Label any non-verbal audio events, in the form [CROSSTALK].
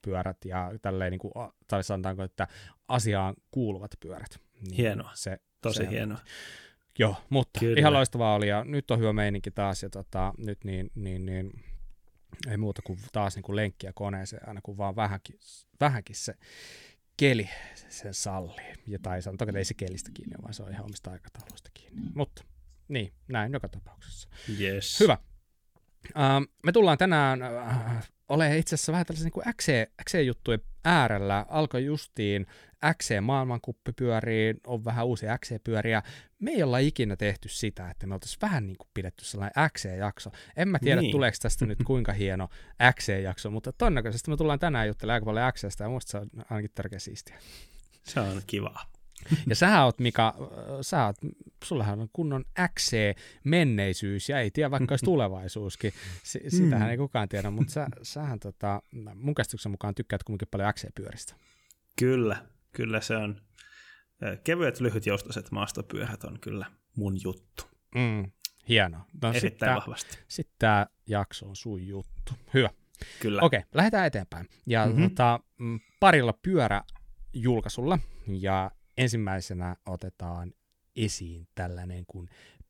pyörät ja tälleen niin kuin että asiaan kuuluvat pyörät. Niin Hienoa. Se Tosi hienoa. Joo, mutta Kyllä. ihan loistavaa oli ja nyt on hyvä meininki taas. Ja tota, nyt niin, niin, niin, niin, ei muuta kuin taas niin kuin lenkkiä koneeseen, aina kun vaan vähänkin, vähänkin se keli sen sallii. Ja tai sanotaanko, että ei se kelistä kiinni, vaan se on ihan omista aikatauluista kiinni. Ja. Mutta niin, näin joka tapauksessa. Yes. Hyvä. Ä, me tullaan tänään... Äh, ole itse asiassa vähän tällaisen niin kuin XC, XC-juttujen äärellä. Alkoi justiin xc maailmankuppipyöriin on vähän uusia XC-pyöriä. Me ei olla ikinä tehty sitä, että me oltaisiin vähän niin kuin pidetty sellainen XC-jakso. En mä tiedä, niin. tuleeko tästä [HYS] nyt kuinka hieno XC-jakso, mutta todennäköisesti me tullaan tänään juttelemaan aika paljon xc ja muista se on ainakin tärkeä siistiä. Se on kivaa. Ja sä mikä Mika, sä on kunnon XC menneisyys ja ei tiedä, vaikka olisi tulevaisuuskin. sitähän ei kukaan tiedä, mutta sä, sähän tota, mun mukaan tykkäät kuitenkin paljon XC pyöristä. Kyllä, kyllä se on. Kevyet, lyhyt maastopyörät on kyllä mun juttu. Mm, hienoa. No Esittää sitte, vahvasti. Sitten tämä jakso on sun juttu. Hyvä. Kyllä. Okei, lähdetään eteenpäin. Ja mm-hmm. ta, parilla pyörä julkaisulla ja ensimmäisenä otetaan esiin tällainen kuin